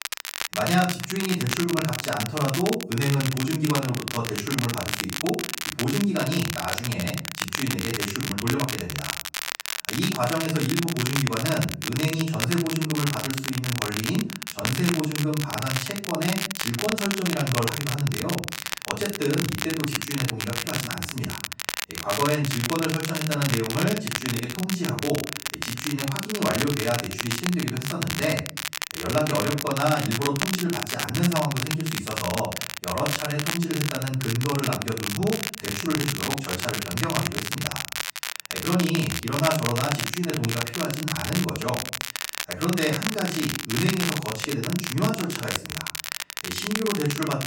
만약 집주인이 대출금을 갚지 않더라도 은행은 보증기관으로부터 대출금을 받을 수 있고 보증기관이 나중에 집주인에게 대출금을 돌려받게 됩니다. 이 과정에서 일부 보증기관은 은행이 전세보증금을 받을 수 있는 권리인 전세보증금 반환 채권의 질권 설정이라는 걸 하기도 하는데요. 어쨌든 이때도 집주인의 동의가 필요하지는 않습니다. 과거엔 질권을 설정했다는 내용을 집주인에게 통지하고 집주인의 확인이 완료돼야 대출이 실행되기도 했었는데 연락이 어렵거나 일부러 통지를 받지 않는 상황도 생길 수 있어서 여러 차례 통지를 했다는 근거를 남겨둔 후 대출을 해주도록 절차를 변경하기도 했습니다. 그러니 이러나 저러나 집주인의 동의가 필요하진 않은 거죠. 그런데 한 가지 은행에서 거치게 되는 중요한 절차가 있습니다. 신규로 대출을